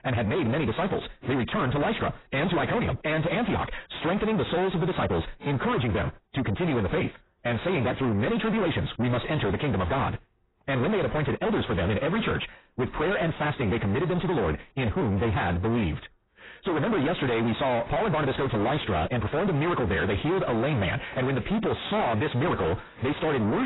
and had made many disciples they returned to lystra and to iconium and to antioch strengthening the souls of the disciples encouraging them to continue in the faith and saying that through many tribulations we must enter the kingdom of God. And when they had appointed elders for them in every church, with prayer and fasting they committed them to the Lord, in whom they had believed. So remember, yesterday we saw Paul and Barnabas go to Lystra and performed a miracle there. They healed a lame man. And when the people saw this miracle, they started